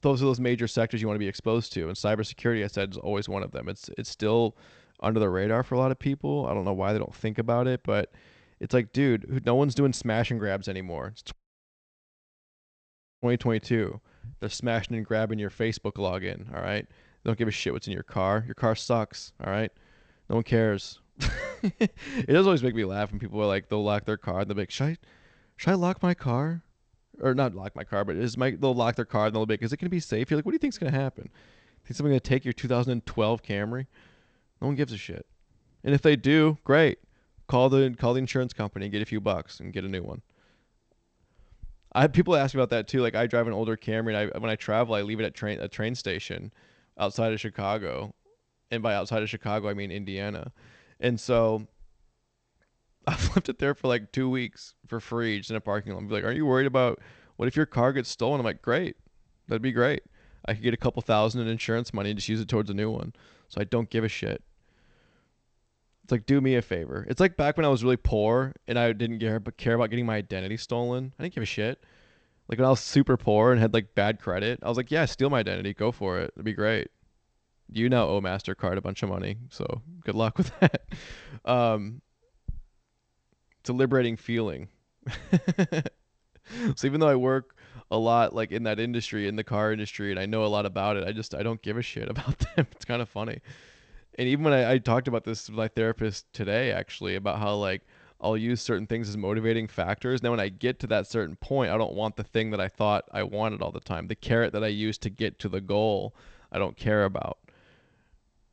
those are those major sectors you want to be exposed to. And cybersecurity I said is always one of them. It's it's still under the radar for a lot of people. I don't know why they don't think about it, but it's like, dude, no one's doing smash and grabs anymore. It's 2022. They're smashing and grabbing your Facebook login. All right. Don't give a shit what's in your car. Your car sucks. All right. No one cares. it does always make me laugh when people are like, they'll lock their car and they'll be like, should I, should I lock my car? Or not lock my car, but is my, they'll lock their car and they'll be like, is it going to be safe? You're like, what do you think going to happen? Think someone's going to take your 2012 Camry? No one gives a shit. And if they do, great. Call the, call the insurance company and get a few bucks and get a new one. I have people ask me about that too. Like I drive an older Camry and I, when I travel, I leave it at train, a train station outside of Chicago. And by outside of Chicago, I mean, Indiana. And so I've left it there for like two weeks for free. Just in a parking lot. i like, are you worried about what if your car gets stolen? I'm like, great. That'd be great. I could get a couple thousand in insurance money and just use it towards a new one. So I don't give a shit. It's like, do me a favor. It's like back when I was really poor and I didn't care, but care about getting my identity stolen. I didn't give a shit. Like when I was super poor and had like bad credit, I was like, yeah, steal my identity. Go for it. It'd be great. You now owe MasterCard a bunch of money. So good luck with that. Um, it's a liberating feeling. so even though I work a lot like in that industry, in the car industry, and I know a lot about it, I just, I don't give a shit about them. It's kind of funny. And even when I, I talked about this with my therapist today, actually, about how like I'll use certain things as motivating factors. Now, when I get to that certain point, I don't want the thing that I thought I wanted all the time—the carrot that I used to get to the goal—I don't care about.